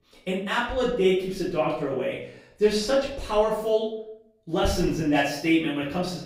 An apple a day keeps a doctor away. There's such powerful lessons in that statement when it comes